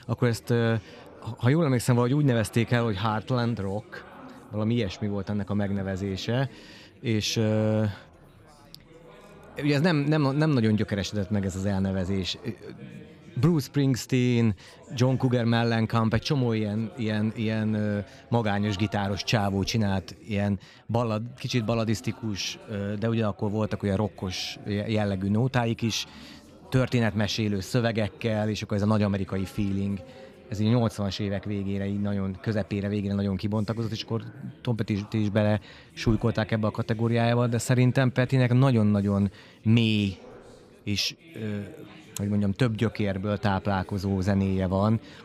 akkor ezt ha jól emlékszem, vagy úgy nevezték el, hogy Heartland Rock, valami ilyesmi volt ennek a megnevezése, és... Ugye ez nem, nem, nem nagyon gyökeresedett meg ez az elnevezés. Bruce Springsteen, John Cougar, Mellencamp, egy csomó ilyen, ilyen, ilyen magányos gitáros csávó csinált, ilyen ballad, kicsit baladisztikus, de ugyanakkor voltak olyan rokkos, jellegű nótáik is, történetmesélő szövegekkel, és akkor ez a nagy amerikai feeling ez így a 80-as évek végére, így nagyon közepére végére nagyon kibontakozott, és akkor Tom Petis-t is bele súlykolták ebbe a kategóriájába, de szerintem Petinek nagyon-nagyon mély és, ö, hogy mondjam, több gyökérből táplálkozó zenéje van,